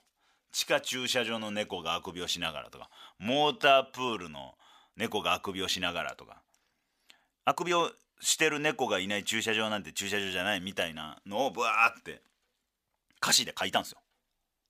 地下駐車場の猫があくびをしながらとか、モータープールの猫があくびをしながらとか、あくびをしてる猫がいない駐車場なんて駐車場じゃないみたいなのを、ブワーって歌詞で書いたんですよ